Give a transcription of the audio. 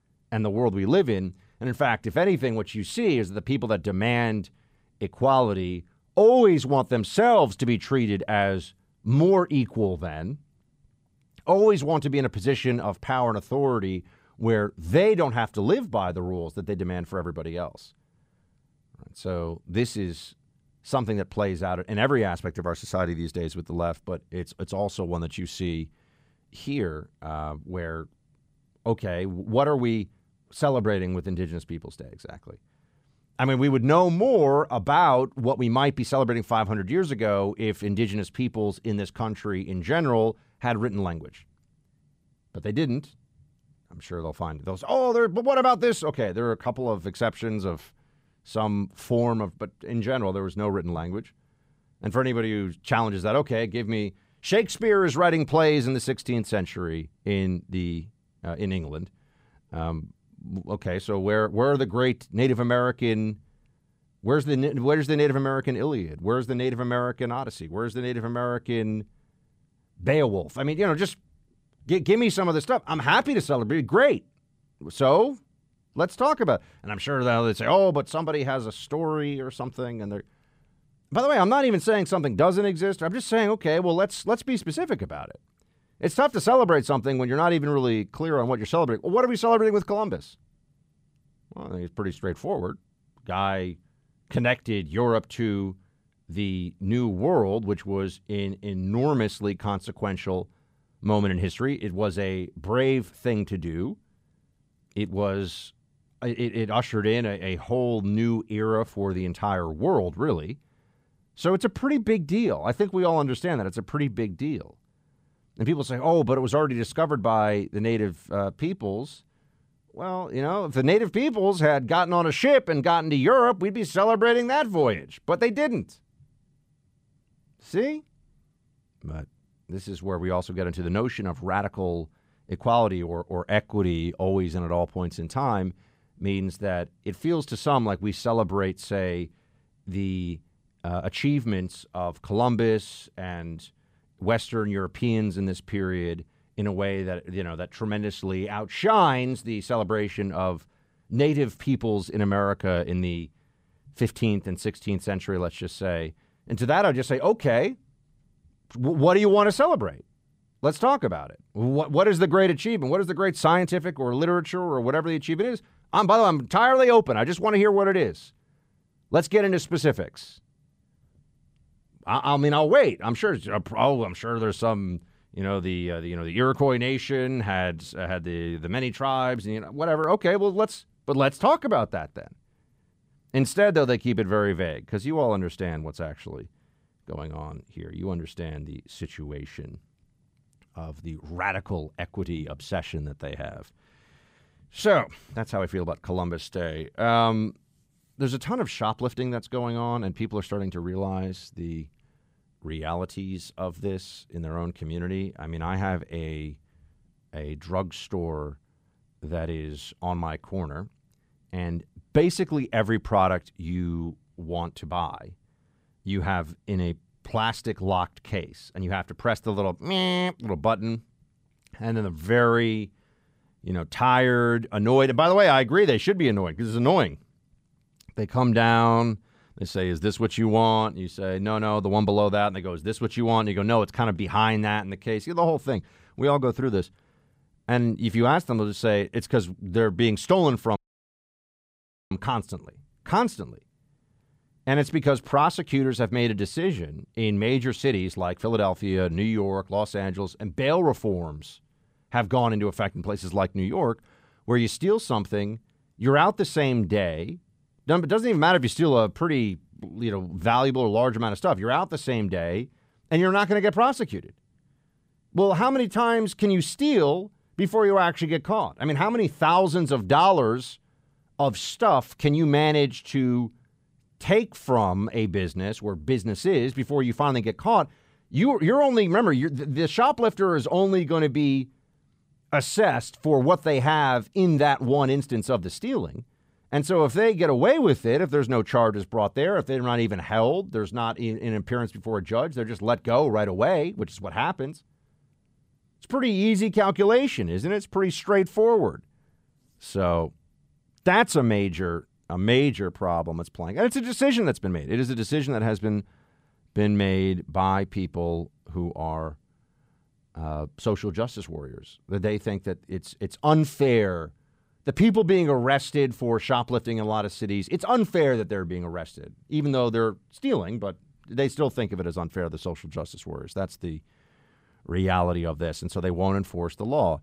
and the world we live in. And in fact, if anything, what you see is that the people that demand equality. Always want themselves to be treated as more equal than, always want to be in a position of power and authority where they don't have to live by the rules that they demand for everybody else. So, this is something that plays out in every aspect of our society these days with the left, but it's, it's also one that you see here uh, where, okay, what are we celebrating with Indigenous Peoples Day exactly? I mean, we would know more about what we might be celebrating 500 years ago if Indigenous peoples in this country, in general, had written language, but they didn't. I'm sure they'll find those. Oh, but what about this? Okay, there are a couple of exceptions of some form of, but in general, there was no written language. And for anybody who challenges that, okay, give me Shakespeare is writing plays in the 16th century in the uh, in England. Um, OK, so where where are the great Native American? Where's the where's the Native American Iliad? Where's the Native American Odyssey? Where's the Native American Beowulf? I mean, you know, just give, give me some of this stuff. I'm happy to celebrate. Great. So let's talk about it. And I'm sure they'll say, oh, but somebody has a story or something. And they're by the way, I'm not even saying something doesn't exist. I'm just saying, OK, well, let's let's be specific about it. It's tough to celebrate something when you're not even really clear on what you're celebrating. Well, what are we celebrating with Columbus? Well, I think it's pretty straightforward. Guy connected Europe to the New World, which was an enormously consequential moment in history. It was a brave thing to do. It was it, it ushered in a, a whole new era for the entire world, really. So it's a pretty big deal. I think we all understand that it's a pretty big deal. And people say, oh, but it was already discovered by the native uh, peoples. Well, you know, if the native peoples had gotten on a ship and gotten to Europe, we'd be celebrating that voyage, but they didn't. See? But this is where we also get into the notion of radical equality or, or equity always and at all points in time, means that it feels to some like we celebrate, say, the uh, achievements of Columbus and western europeans in this period in a way that you know that tremendously outshines the celebration of native peoples in america in the 15th and 16th century let's just say and to that i'll just say okay what do you want to celebrate let's talk about it what, what is the great achievement what is the great scientific or literature or whatever the achievement is i'm by the way i'm entirely open i just want to hear what it is let's get into specifics I mean, I'll wait. I'm sure. Oh, I'm sure there's some, you know, the, uh, the you know the Iroquois Nation had uh, had the the many tribes and you know, whatever. Okay, well let's but let's talk about that then. Instead, though, they keep it very vague because you all understand what's actually going on here. You understand the situation of the radical equity obsession that they have. So that's how I feel about Columbus Day. Um, there's a ton of shoplifting that's going on, and people are starting to realize the realities of this in their own community i mean i have a a drug store that is on my corner and basically every product you want to buy you have in a plastic locked case and you have to press the little little button and then a the very you know tired annoyed and by the way i agree they should be annoyed because it's annoying they come down they say, is this what you want? And you say, no, no, the one below that. And they go, is this what you want? And you go, no, it's kind of behind that in the case. You know, the whole thing. We all go through this. And if you ask them, they'll just say, it's because they're being stolen from constantly. Constantly. And it's because prosecutors have made a decision in major cities like Philadelphia, New York, Los Angeles, and bail reforms have gone into effect in places like New York where you steal something, you're out the same day. It doesn't even matter if you steal a pretty... You know, valuable or large amount of stuff, you're out the same day and you're not going to get prosecuted. Well, how many times can you steal before you actually get caught? I mean, how many thousands of dollars of stuff can you manage to take from a business where business is before you finally get caught? You, you're only, remember, you're, the shoplifter is only going to be assessed for what they have in that one instance of the stealing. And so, if they get away with it, if there's no charges brought there, if they're not even held, there's not an appearance before a judge, they're just let go right away, which is what happens. It's pretty easy calculation, isn't it? It's pretty straightforward. So, that's a major a major problem that's playing, and it's a decision that's been made. It is a decision that has been been made by people who are uh, social justice warriors that they think that it's it's unfair. The people being arrested for shoplifting in a lot of cities—it's unfair that they're being arrested, even though they're stealing. But they still think of it as unfair. The social justice warriors—that's the reality of this—and so they won't enforce the law.